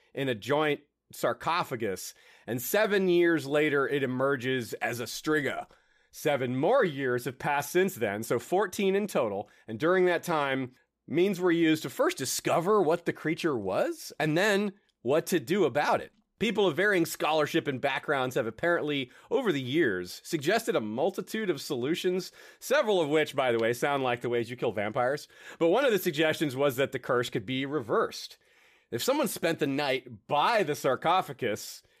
in a joint sarcophagus, and seven years later, it emerges as a Striga. Seven more years have passed since then, so 14 in total, and during that time, means were used to first discover what the creature was, and then what to do about it. People of varying scholarship and backgrounds have apparently, over the years, suggested a multitude of solutions, several of which, by the way, sound like the ways you kill vampires. But one of the suggestions was that the curse could be reversed. If someone spent the night by the sarcophagus,